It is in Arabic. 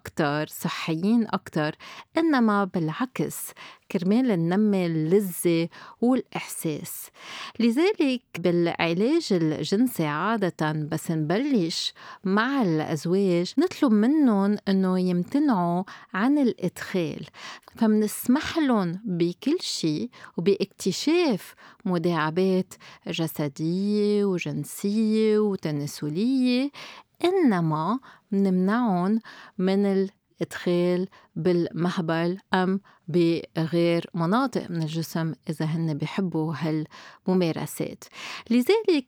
اكثر صحيين اكثر انما بالعكس كرمال ننمي اللذه والاحساس. لذلك بالعلاج الجنسي عاده بس نبلش مع الازواج نطلب منهم انه يمتنعوا عن الادخال فمنسمح لهم بكل شيء وباكتشاف مداعبات جسديه وجنسيه وتناسليه انما منمنعهم من الادخال بالمهبل ام بغير مناطق من الجسم إذا هن بيحبوا هالممارسات